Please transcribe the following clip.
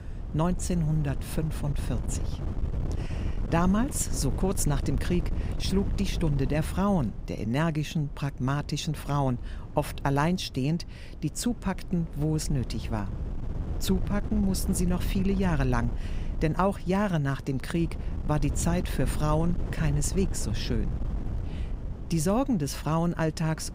Damals, so kurz nach dem Krieg, schlug die Stunde der Frauen, der energischen, pragmatischen Frauen, oft alleinstehend, die zupackten, wo es nötig war. Zupacken mussten sie noch viele Jahre lang, denn auch Jahre nach dem Krieg war die Zeit für Frauen keineswegs so schön. Die Sorgen des Frauenalltags